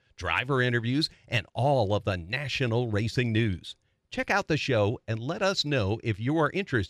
driver interviews, and all of the national racing news. Check out the show and let us know if you are